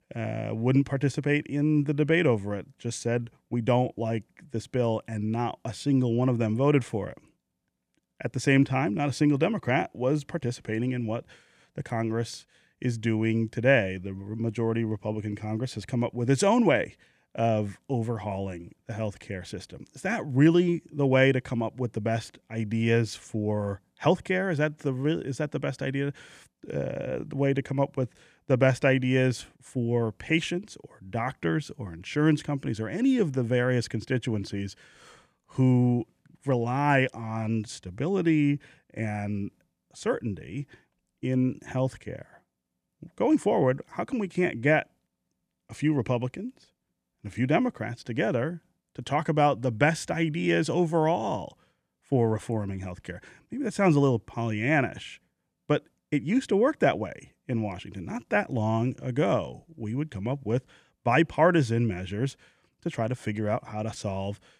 uh, wouldn't participate in the debate over it, just said we don't like this bill and not a single one of them voted for it. At the same time, not a single Democrat was participating in what the Congress is doing today. The majority Republican Congress has come up with its own way of overhauling the health care system. Is that really the way to come up with the best ideas for health care? Is that the is that the best idea? Uh, the way to come up with the best ideas for patients, or doctors, or insurance companies, or any of the various constituencies who. Rely on stability and certainty in healthcare. Going forward, how come we can't get a few Republicans and a few Democrats together to talk about the best ideas overall for reforming healthcare? Maybe that sounds a little Pollyannish, but it used to work that way in Washington. Not that long ago, we would come up with bipartisan measures to try to figure out how to solve